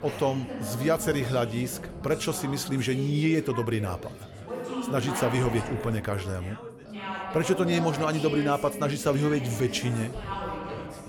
o tom z viacerých hľadísk, prečo si myslím, že nie je to dobrý nápad snažiť sa vyhovieť úplne každému. Prečo to nie je možno ani dobrý nápad snažiť sa vyhovieť v väčšine?